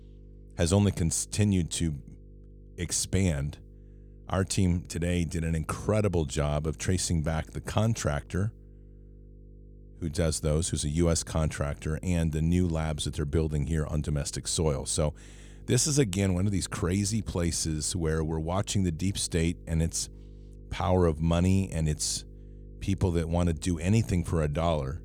has only continued to expand. Our team today did an incredible job of tracing back the contractor. Who does those, who's a U.S. contractor, and the new labs that they're building here on domestic soil. So, this is again one of these crazy places where we're watching the deep state and its power of money and its people that want to do anything for a dollar.